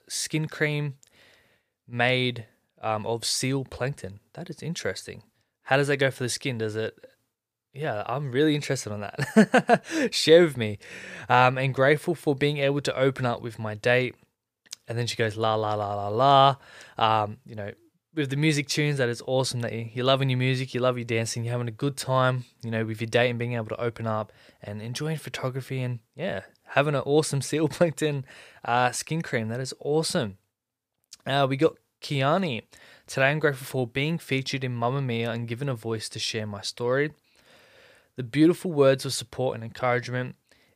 skin cream made um, of seal plankton that is interesting how does that go for the skin does it yeah i'm really interested on that share with me um, and grateful for being able to open up with my date and then she goes la la la la la, um, you know, with the music tunes that is awesome. That you're loving your music, you love your dancing, you're having a good time, you know, with your date and being able to open up and enjoying photography and yeah, having an awesome seal plankton uh, skin cream that is awesome. Uh, we got Kiani today. I'm grateful for being featured in Mamma Mia and given a voice to share my story, the beautiful words of support and encouragement.